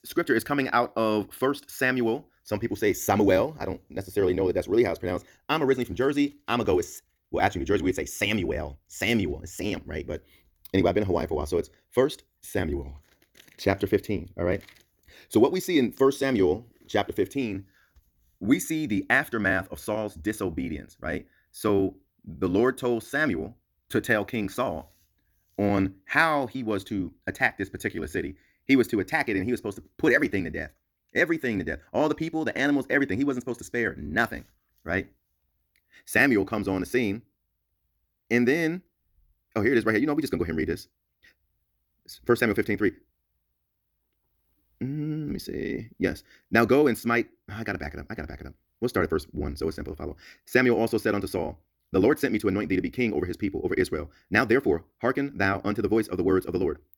scripture is coming out of 1 Samuel. Some people say Samuel. I don't necessarily know that that's really how it's pronounced. I'm originally from Jersey. I'm a go well, actually New Jersey. We would say Samuel. Samuel. It's Sam, right? But anyway, I've been in Hawaii for a while. So it's First Samuel, chapter 15. Alright. So what we see in First Samuel. Chapter 15, we see the aftermath of Saul's disobedience, right? So the Lord told Samuel to tell King Saul on how he was to attack this particular city. He was to attack it and he was supposed to put everything to death. Everything to death. All the people, the animals, everything. He wasn't supposed to spare nothing. Right? Samuel comes on the scene. And then, oh, here it is right here. You know, we're just going to go ahead and read this. First Samuel 15, 3. Mm, let me see. Yes. Now go and smite. I got to back it up. I got to back it up. We'll start at verse 1. So it's simple to follow. Samuel also said unto Saul, the Lord sent me to anoint thee to be king over his people, over Israel. Now therefore hearken thou unto the voice of the words of the Lord.